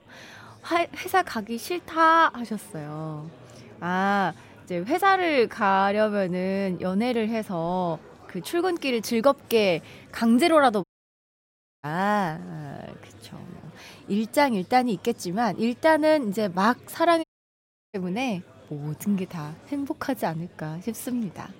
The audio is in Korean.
회사 가기 싫다 하셨어요. 아, 이제 회사를 가려면은 연애를 해서 그 출근길을 즐겁게 강제로라도 같다. 아, 그쵸뭐 일장일단이 있겠지만 일단은 이제 막 사랑이 때문에 모든 게다 행복하지 않을까 싶습니다.